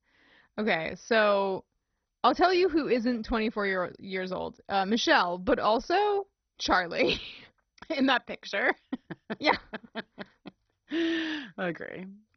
Okay, so I'll tell you who isn't 24 year- years old uh, Michelle, but also Charlie in that picture. yeah. I agree. In